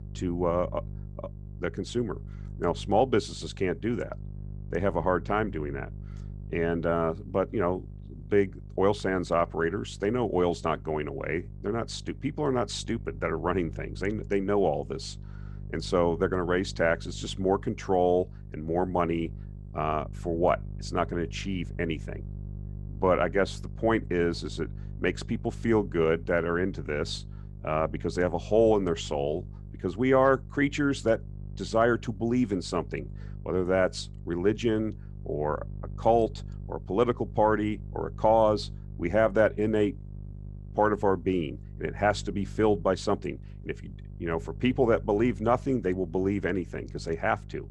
to uh, uh, the consumer. Now, small businesses can't do that. They have a hard time doing that, and uh, but you know, big oil sands operators—they know oil's not going away. They're not stupid; people are not stupid that are running things. They—they they know all this, and so they're going to raise taxes. Just more control and more money uh, for what? It's not going to achieve anything. But I guess the point is—is is it makes people feel good that are into this uh, because they have a hole in their soul? Because we are creatures that. Desire to believe in something, whether that's religion or a cult or a political party or a cause, we have that innate part of our being and it has to be filled by something. And if you, you know, for people that believe nothing, they will believe anything because they have to.